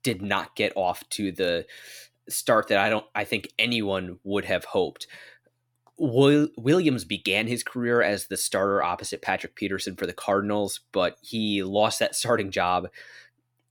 did not get off to the start that I don't. I think anyone would have hoped. Williams began his career as the starter opposite Patrick Peterson for the Cardinals, but he lost that starting job,